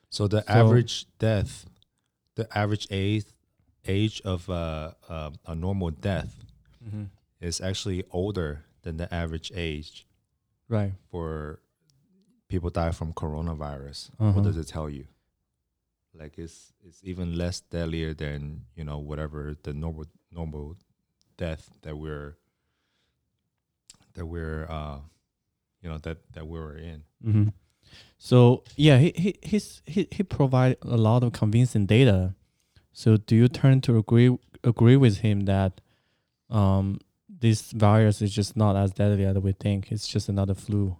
So the so average death, the average age, age of uh, uh, a normal death mm-hmm. is actually older than the average age. Right for people die from coronavirus. Uh-huh. What does it tell you? Like it's it's even less deadly than you know whatever the normal normal death that we're that we're uh, you know that that we're in. Mm-hmm. So yeah, he he he's, he he provide a lot of convincing data. So do you turn to agree agree with him that? um, this virus is just not as deadly as we think. It's just another flu.